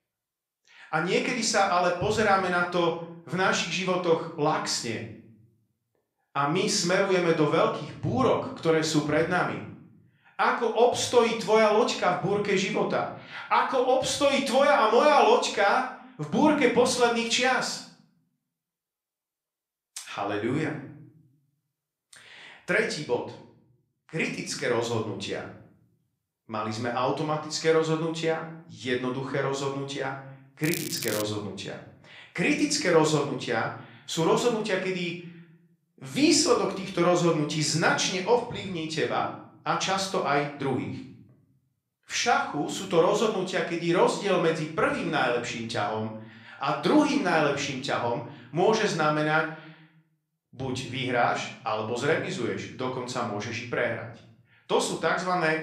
A niekedy sa ale pozeráme na to v našich životoch laxne. A my smerujeme do veľkých búrok, ktoré sú pred nami. Ako obstojí tvoja loďka v búrke života? Ako obstojí tvoja a moja loďka v búrke posledných čias? Hallelujah. Tretí bod. Kritické rozhodnutia. Mali sme automatické rozhodnutia, jednoduché rozhodnutia, kritické rozhodnutia. Kritické rozhodnutia sú rozhodnutia, kedy výsledok týchto rozhodnutí značne ovplyvní teba a často aj druhých. V šachu sú to rozhodnutia, kedy rozdiel medzi prvým najlepším ťahom a druhým najlepším ťahom môže znamenať, buď vyhráš, alebo zremizuješ, dokonca môžeš i prehrať. To sú tzv.